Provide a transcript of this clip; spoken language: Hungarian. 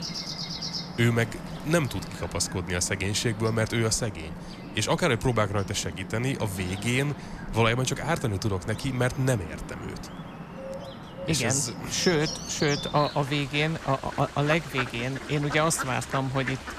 ő meg nem tud kikapaszkodni a szegénységből, mert ő a szegény. És akár hogy próbálok rajta segíteni, a végén valójában csak ártani tudok neki, mert nem értem őt. És Igen. Ez... Sőt, sőt, a, a végén, a, a, a legvégén, én ugye azt vártam, hogy itt,